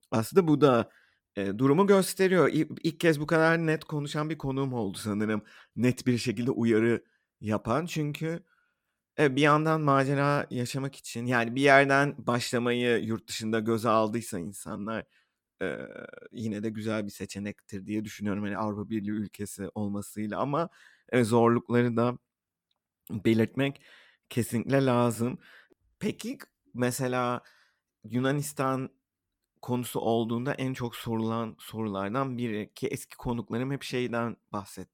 Aslında bu da e, durumu gösteriyor İ, ilk kez bu kadar net konuşan bir konum oldu sanırım net bir şekilde uyarı yapan Çünkü e, bir yandan macera yaşamak için yani bir yerden başlamayı yurt dışında göze aldıysa insanlar e, yine de güzel bir seçenektir diye düşünüyorum Hani Avrupa Birliği ülkesi olmasıyla ama Zorlukları da belirtmek kesinlikle lazım. Peki mesela Yunanistan konusu olduğunda en çok sorulan sorulardan biri ki eski konuklarım hep şeyden